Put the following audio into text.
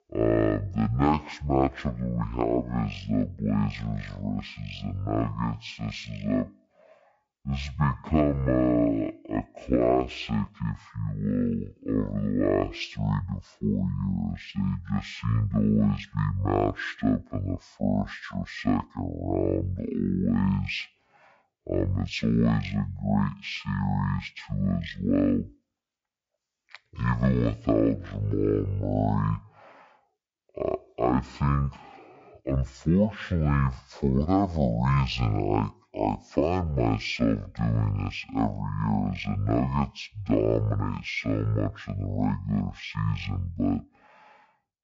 the next matchup that we have is the Blazers versus the Nuggets this is a this has become a, a classic if you will over the last three to four years they just seem to always be matched up in the first or second round always um, it's always a great series too as well even without Jamal Murray I, I think unfortunately for whatever reason I, I find myself doing this every year as the Nuggets dominate so much in the regular season but